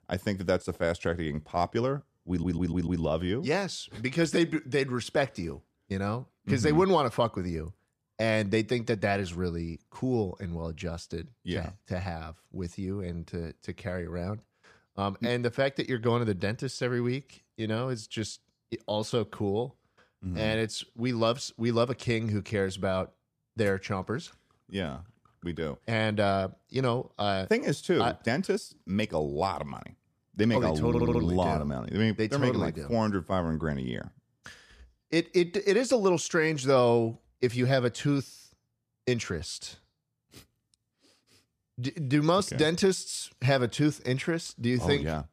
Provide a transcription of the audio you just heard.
i think that that's a fast track to getting popular we love you yes because they'd, they'd respect you you know because mm-hmm. they wouldn't want to fuck with you and they think that that is really cool and well adjusted yeah. to, to have with you and to, to carry around um, and the fact that you're going to the dentist every week you know is just also cool Mm-hmm. and it's we love we love a king who cares about their chompers yeah we do and uh, you know the uh, thing is too I, dentists make a lot of money they make oh, they a totally lot do. of money they make, they totally make like do. 400 500 grand a year it, it it is a little strange though if you have a tooth interest do, do most okay. dentists have a tooth interest do you think oh, yeah